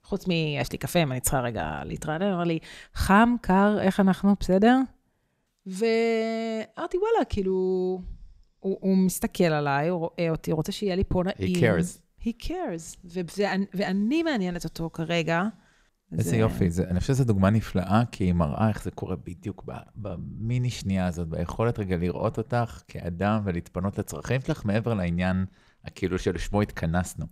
חוץ מי, יש לי קפה, אם אני צריכה רגע להתראיין, הוא אמר לי, חם, קר, איך אנחנו, בסדר? ואמרתי, וואלה, כאילו, הוא-, הוא מסתכל עליי, הוא רואה אותי, הוא רוצה שיהיה לי פה נעים. He cares. He cares, ו- וזה, ואני מעניינת אותו כרגע. איזה יופי, אני חושב שזו דוגמה נפלאה, כי היא מראה איך זה קורה בדיוק במיני שנייה הזאת, ביכולת רגע לראות אותך כאדם ולהתפנות לצרכים שלך, מעבר לעניין, כאילו, שלשמו התכנסנו.